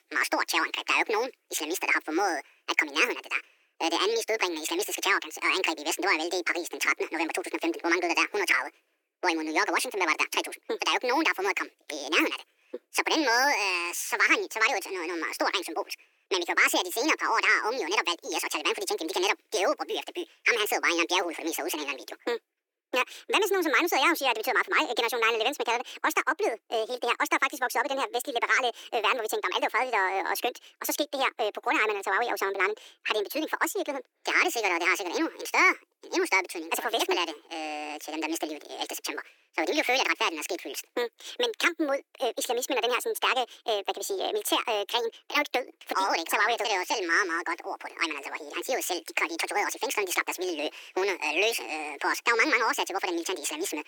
meget stort terrorangreb. Der er jo ikke nogen islamister, der har formået at komme i nærheden af det der. Det andet mest udbringende islamistiske terrorangreb i Vesten, det var jo vel det i Paris den 13. november 2015. Hvor mange døde der der? 130. Hvor imod New York og Washington, hvad var det der? 3000. Så der er jo ikke nogen, der har formået at komme i nærheden af det. Så på den måde, øh, så, var han, så var det jo et, noget, no, stort rent symbolsk. Men vi kan jo bare se, at de senere par år, der har unge jo netop valgt IS og Taliban, fordi de tænkte, at de kan netop, de øver by efter by. Ham han sidder jo bare i en eller anden bjergehul, for det meste og udsender en eller anden video. Mm. Ja. Hvad med sådan nogen som mig? Nu sidder jeg og siger, at det betyder meget for mig. Generation 9 Levens, som jeg kalder det. Os, der oplevede øh, hele det her. Os, der faktisk vokset op i den her vestlige, liberale øh, verden, hvor vi tænkte om, at alt var fredeligt og, øh, og skønt. Og så skete det her øh, på grund af Ayman al i og Osama bin Laden. Har det en betydning for os i virkeligheden? Det har det sikkert, og det har sikkert endnu en, større, en endnu større betydning altså for, for de øh, til dem, der mister livet i 11. september. Så de vil jo føle, at retfærdigheden er sket fyldst. Mm. Men kampen mod øh, islamismen og den her sådan, stærke øh, hvad kan vi sige, militær øh, gren, den er jo ikke død. Fordi Overhovedet oh, ikke. Så var det jo selv meget, meget godt ord på det. man altså Han siger jo selv, de, de torturerede os i fængslerne, de slap deres vilde lø, hunde øh, løs, øh, på os. Der er jo mange, mange årsager til, hvorfor den militante islamisme